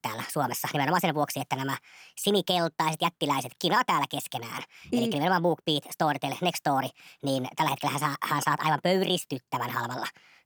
täällä Suomessa, nimenomaan sen vuoksi, että nämä sinikeltaiset jättiläiset kinaa täällä keskenään. Mm-hmm. Eli nimenomaan BookBeat, Storytel, Next Story, niin tällä hetkellä saa, hän, saat aivan pöyristyttävän halvalla